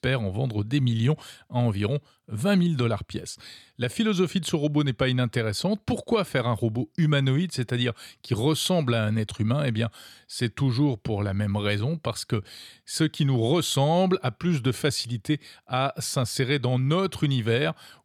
en vendre des millions à environ... 20 000 dollars pièce. La philosophie de ce robot n'est pas inintéressante. Pourquoi faire un robot humanoïde, c'est-à-dire qui ressemble à un être humain Eh bien, c'est toujours pour la même raison, parce que ce qui nous ressemble a plus de facilité à s'insérer dans notre univers,